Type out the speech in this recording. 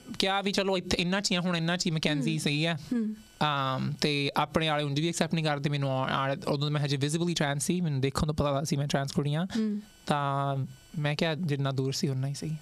ਕਿਆ ਵੀ ਚਲੋ ਇੱਥੇ ਇੰਨਾ ਚੀ ਹੁਣ ਇੰਨਾ ਚੀ ਮਕੇਨਜ਼ੀ ਸਹੀ ਆ ਹਮ ਤੇ ਆਪਣੇ ਵਾਲੇ ਉਂਝ ਵੀ ਐਕਸੈਪਟ ਨਹੀਂ ਕਰਦੇ ਮੈਨੂੰ ਉਦੋਂ ਮੈਂ ਹਜੇ ਵਿਜ਼ੀਬਲੀ ਟਰਾਂਸੀ ਮੈਂ ਦੇ ਕਦੋਂ ਪਤਾ ਲੱਗਾ ਸੀ ਮੈਂ ਟਰਾਂਸਪੋਰਟ ਨਹੀਂ ਆ ਤਾਂ ਮੈਂ ਕਿਆ ਜਿੰਨਾ ਦੂਰ ਸੀ ਹੋਣਾ ਹੀ ਸਹੀ